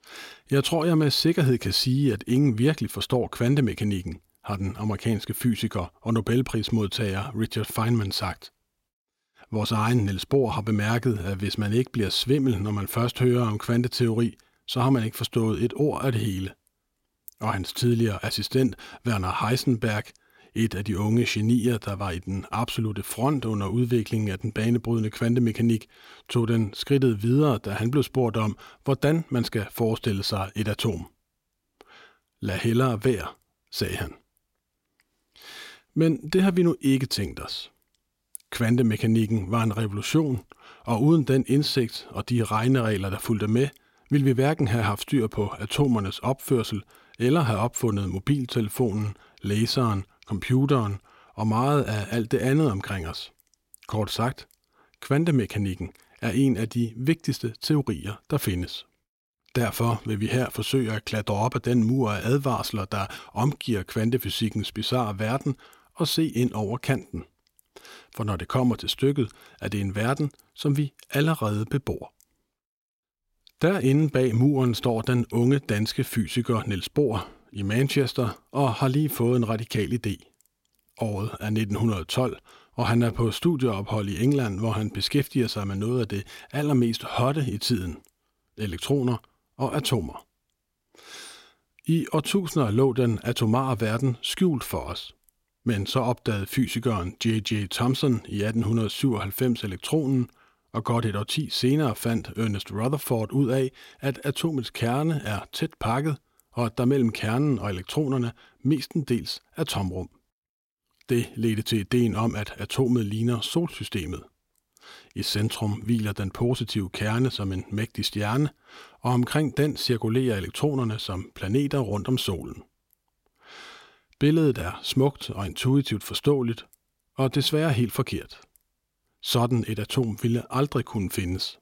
Jeg tror, jeg med sikkerhed kan sige, at ingen virkelig forstår kvantemekanikken, har den amerikanske fysiker og Nobelprismodtager Richard Feynman sagt. Vores egen Niels Bohr har bemærket, at hvis man ikke bliver svimmel, når man først hører om kvanteteori, så har man ikke forstået et ord af det hele. Og hans tidligere assistent, Werner Heisenberg, et af de unge genier, der var i den absolute front under udviklingen af den banebrydende kvantemekanik, tog den skridtet videre, da han blev spurgt om, hvordan man skal forestille sig et atom. Lad hellere være, sagde han. Men det har vi nu ikke tænkt os. Kvantemekanikken var en revolution, og uden den indsigt og de regneregler, der fulgte med, ville vi hverken have haft styr på atomernes opførsel, eller have opfundet mobiltelefonen, laseren, computeren og meget af alt det andet omkring os. Kort sagt, kvantemekanikken er en af de vigtigste teorier, der findes. Derfor vil vi her forsøge at klatre op ad den mur af advarsler, der omgiver kvantefysikkens bizarre verden, og se ind over kanten for når det kommer til stykket, er det en verden, som vi allerede bebor. Derinde bag muren står den unge danske fysiker Niels Bohr i Manchester og har lige fået en radikal idé. Året er 1912, og han er på studieophold i England, hvor han beskæftiger sig med noget af det allermest hotte i tiden. Elektroner og atomer. I årtusinder lå den atomare verden skjult for os, men så opdagede fysikeren J.J. Thomson i 1897 elektronen, og godt et årti senere fandt Ernest Rutherford ud af, at atomets kerne er tæt pakket, og at der mellem kernen og elektronerne mestendels er tomrum. Det ledte til ideen om, at atomet ligner solsystemet. I centrum hviler den positive kerne som en mægtig stjerne, og omkring den cirkulerer elektronerne som planeter rundt om solen. Billedet er smukt og intuitivt forståeligt, og desværre helt forkert. Sådan et atom ville aldrig kunne findes.